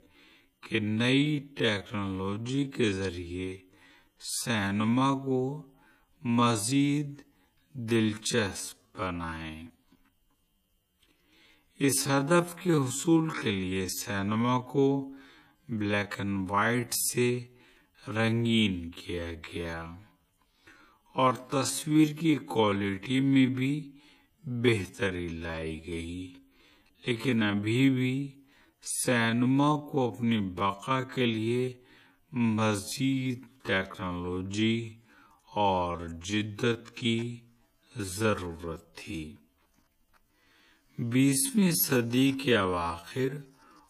کہ نئی ٹیکنالوجی کے ذریعے سینما کو مزید دلچسپ بنائیں اس ہدف کے حصول کے لیے سینما کو بلیک اینڈ وائٹ سے رنگین کیا گیا اور تصویر کی کوالٹی میں بھی بہتری لائی گئی لیکن ابھی بھی سینما کو اپنی بقا کے لیے مزید ٹیکنالوجی اور جدت کی ضرورت تھی بیسویں صدی کے اواخر